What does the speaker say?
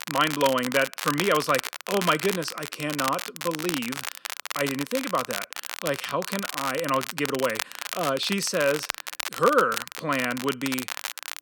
Mind blowing that for me, I was like, oh my goodness, I cannot believe I didn't think about that. Like, how can I? And I'll give it away. Uh, She says her plan would be